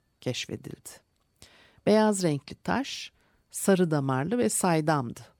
keşfedildi. Beyaz renkli taş sarı damarlı ve saydamdı.